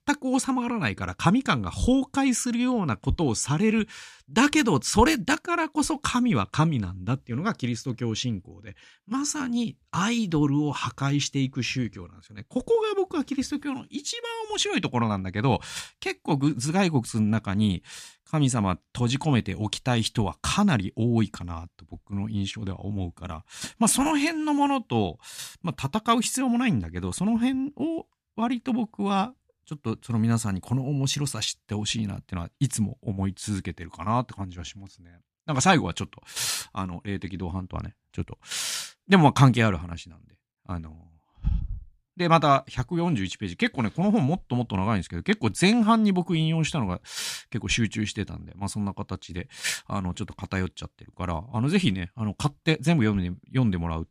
く収まらないから神感が崩壊するようなことをされる。だけどそれだからこそ神は神なんだっていうのがキリスト教信仰で。まさにアイドルを破壊していく宗教なんですよね。ここが僕はキリスト教の一番面白いところなんだけど、結構頭外国の中に神様閉じ込めておきたい人はかなり多いかなと僕の印象では思うからまあその辺のものとまあ戦う必要もないんだけどその辺を割と僕はちょっとその皆さんにこの面白さ知ってほしいなっていうのはいつも思い続けてるかなって感じはしますねなんか最後はちょっとあの霊的同伴とはねちょっとでも関係ある話なんであので、また141ページ。結構ね、この本もっともっと長いんですけど、結構前半に僕引用したのが結構集中してたんで、まあそんな形であのちょっと偏っちゃってるから、あのぜひね、あの買って全部読んで,読んでもらう